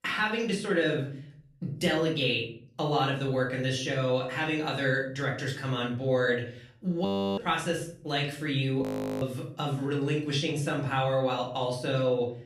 Having to sort of delegate a lot of the work in this show, having other directors come on board, what process like for you of, of relinquishing some power while also